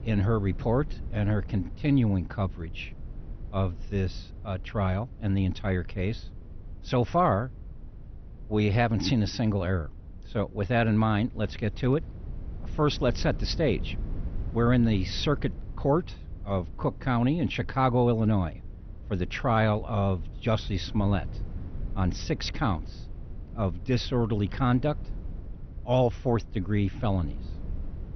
in her report and her continuing coverage of this uh, trial and the entire case. So far, we haven't seen a single error. So, with that in mind, let's get to it. First, let's set the stage. We're in the circuit court of Cook County in Chicago, Illinois, for the trial of Justice Smollett on six counts. Of disorderly conduct, all fourth-degree felonies.